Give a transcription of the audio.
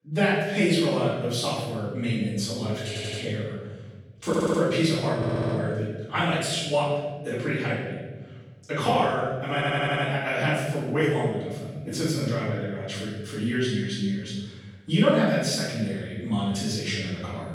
that pays for a lot of software maintenance, a lot of care for a piece of hardware that. I might swap at a pretty high rate. A car, I might ha- I have for way longer than a phone. It sits in the driveway of the garage for, for years and years and years. You don't have that secondary monetization of a car.